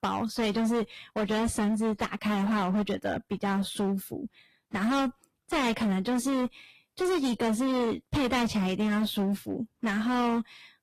包，所以就是我觉得绳子打开的话，我会觉得比较舒服。然后再可能就是。就是一个是佩戴起来一定要舒服，然后